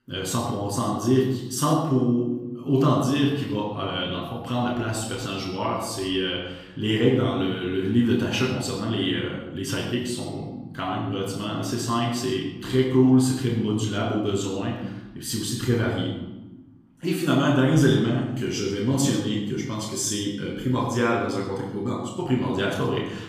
sans pour sans dire qui, sans pour Autant dire qu'il va euh, dans le fond prendre la place du personnage joueur, c'est euh, les règles dans le, le livre de Tasha concernant les, euh, les sidekicks qui sont quand même relativement assez simples, c'est très cool, c'est très modulable au besoin et puis c'est aussi très varié. Et finalement dernier élément que je vais mentionner que je pense que c'est euh, primordial dans un contexte Oh non, c'est pas primordial, c'est pas vrai,